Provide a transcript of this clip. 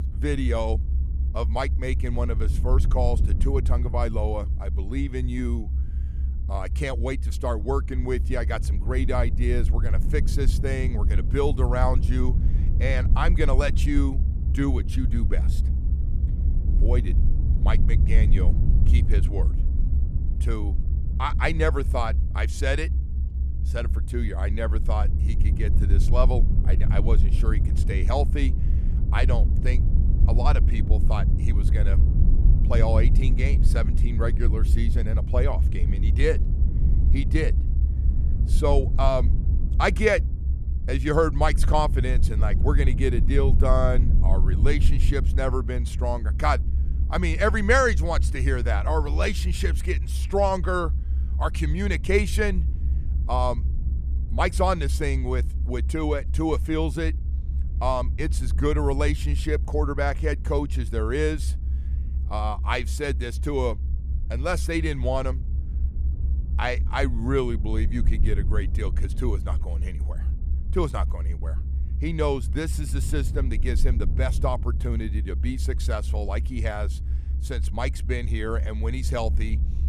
video of Mike making one of his first calls to Tua Tungavailoa. I believe in you. Uh, I can't wait to start working with you. I got some great ideas. We're going to fix this thing. We're going to build around you. And I'm going to let you do what you do best. Boy, did Mike McDaniel keep his word. To I, I never thought, I've said it, said it for two years. I never thought he could get to this level. I, I wasn't sure he could stay healthy. I don't think a lot of people thought he was going to play all 18 games, 17 regular season and a playoff game. And he did. He did. So um, I get, as you heard, Mike's confidence and like, we're going to get a deal done. Our relationship's never been stronger. God, I mean, every marriage wants to hear that. Our relationship's getting stronger. Our communication. Um, Mike's on this thing with, with Tua. Tua feels it. Um, it's as good a relationship, quarterback head coach, as there is. Uh, I've said this to a. Unless they didn't want him, I I really believe you could get a great deal because Tua's not going anywhere. Tua's not going anywhere. He knows this is the system that gives him the best opportunity to be successful, like he has since Mike's been here. And when he's healthy,